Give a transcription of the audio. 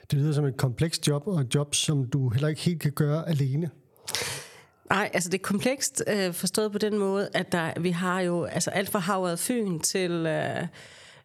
Det lyder som et komplekst job og et job som du heller ikke helt kan gøre alene. Nej, altså det er komplekst øh, forstået på den måde, at der, vi har jo altså alt fra havet Fyn til,